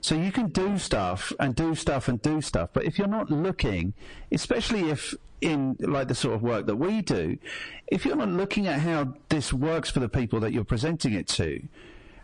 so you can do stuff and do stuff and do stuff but if you're not looking especially if in like the sort of work that we do if you're not looking at how this works for the people that you're presenting it to,